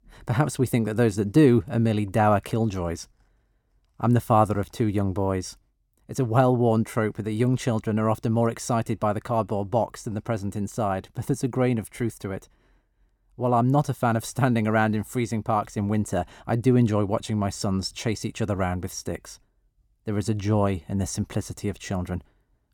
Perhaps we think that those that do are merely dour killjoys. I'm the father of two young boys it's a well worn trope that young children are often more excited by the cardboard box than the present inside but there's a grain of truth to it while i'm not a fan of standing around in freezing parks in winter i do enjoy watching my sons chase each other round with sticks there is a joy in the simplicity of children